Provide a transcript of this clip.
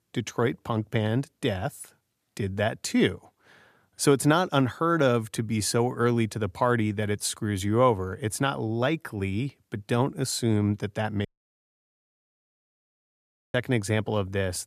Detroit punk band Death did that too. So it's not unheard of to be so early to the party that it screws you over. It's not likely, but don't assume that that makes second example of this